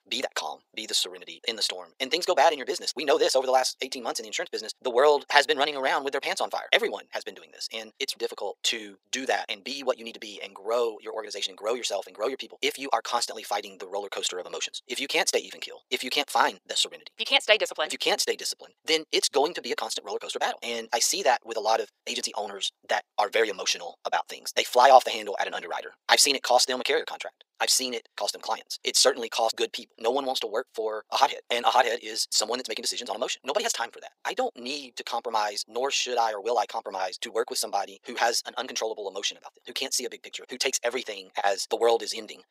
be that calm, be the serenity in the storm. And things go bad in your business. We know this over the last 18 months in the insurance business the world has been running around with their pants on fire. Everyone has been doing this. And it's difficult to do that and be what you need to be and grow your organization and grow yourself and grow your people if you are constantly fighting. The roller coaster of emotions. If you can't stay even keel, if you can't find the serenity, if you can't stay disciplined, if you can't stay disciplined, then it's going to be a constant roller coaster battle. And I see that with a lot of agency owners that are very emotional about things. They fly off the handle at an underwriter. I've seen it cost them a carrier contract. I've seen it. Cost them clients. It certainly costs good people. No one wants to work for a hothead. And a hothead is someone that's making decisions on emotion. Nobody has time for that. I don't need to compromise, nor should I or will I compromise to work with somebody who has an uncontrollable emotion about them, who can't see a big picture, who takes everything as the world is ending.